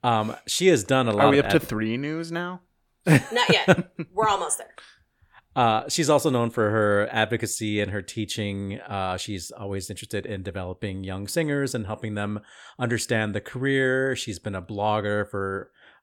um she has done a lot are we of up to ad- three news now not yet we're almost there uh, she's also known for her advocacy and her teaching uh, she's always interested in developing young singers and helping them understand the career she's been a blogger for